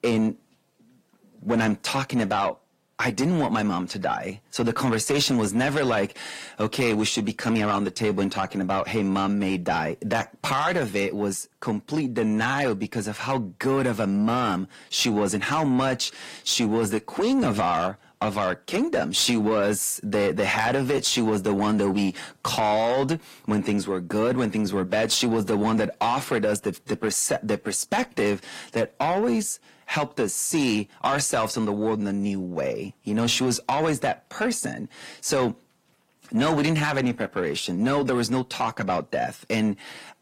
in when i'm talking about I didn't want my mom to die. So the conversation was never like, okay, we should be coming around the table and talking about, "Hey, mom may die." That part of it was complete denial because of how good of a mom she was and how much she was the queen of our of our kingdom. She was the the head of it. She was the one that we called when things were good, when things were bad. She was the one that offered us the the, perse- the perspective that always Helped us see ourselves in the world in a new way. You know, she was always that person. So, no, we didn't have any preparation. No, there was no talk about death. And